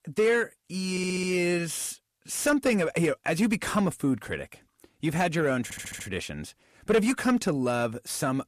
there is something you know as you become a food critic, you've had your own traditions, but have you come to love some